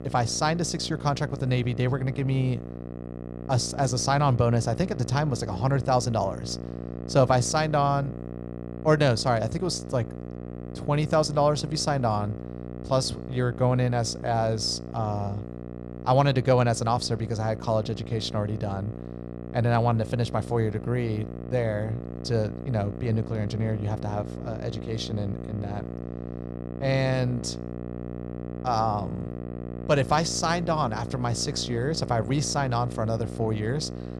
if I signed a 6-year contract with the Navy, they were going to give me a, as a sign-on bonus. I think at the time it was like $100,000. So if I signed on or no, sorry. I think it was like $20,000 if you signed on plus you're going in as as uh I wanted to go in as an officer because I had college education already done and then I wanted to finish my 4-year degree there. To you know, be a nuclear engineer, you have to have uh, education in in that, and, um, but if I signed on after my six years, if I re-signed on for another four years,